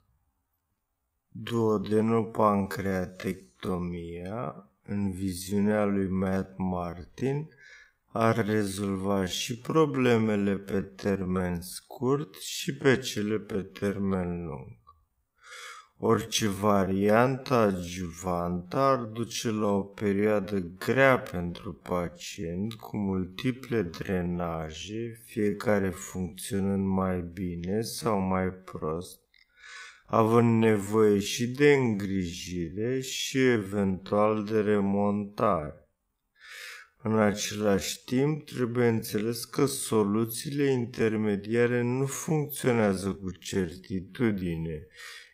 Duodenopancreatectomia, în viziunea lui Matt Martin, ar rezolva și problemele pe termen scurt și pe cele pe termen lung. Orice variantă adjuvantă ar duce la o perioadă grea pentru pacient, cu multiple drenaje, fiecare funcționând mai bine sau mai prost, având nevoie și de îngrijire și eventual de remontare. În același timp, trebuie înțeles că soluțiile intermediare nu funcționează cu certitudine.